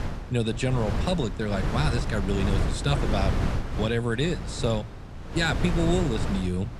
know, the general public, they're like, "Wow, this guy really knows this stuff about whatever it is." So, yeah, people will listen to you,